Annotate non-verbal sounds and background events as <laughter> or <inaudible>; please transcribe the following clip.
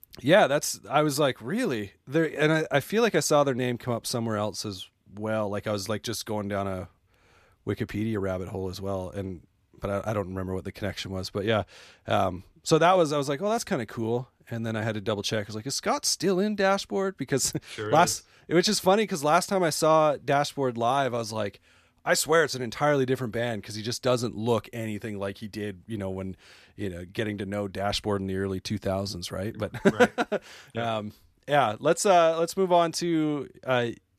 Yeah, that's. I was like, really there, and I, I feel like I saw their name come up somewhere else as well. Like I was like just going down a Wikipedia rabbit hole as well, and but I, I don't remember what the connection was. But yeah, Um, so that was. I was like, well, oh, that's kind of cool. And then I had to double check. I was like, is Scott still in Dashboard? Because sure last, is. which is funny, because last time I saw Dashboard live, I was like. I swear it's an entirely different band because he just doesn't look anything like he did, you know, when you know getting to know Dashboard in the early two thousands, right? But right. <laughs> yeah. um Yeah, let's uh let's move on to